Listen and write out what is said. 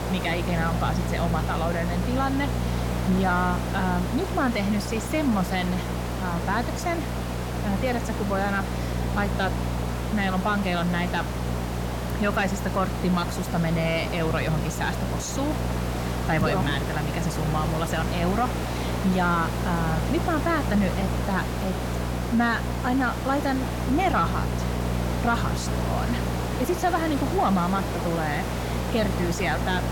mikä ikinä onkaan sit se oma taloudellinen tilanne. Ja äh, nyt mä oon tehnyt siis semmoisen äh, päätöksen, äh, tiedätkö kun voi aina laittaa näillä on pankeilla näitä Jokaisesta korttimaksusta menee euro johonkin säästöpossuun. Tai voin Joo. määritellä, mikä se summa on. Mulla se on euro. Ja äh, nyt mä oon päättänyt, että et mä aina laitan ne rahat rahastoon. Ja sit se on vähän niin kuin huomaamatta tulee, kertyy sieltä,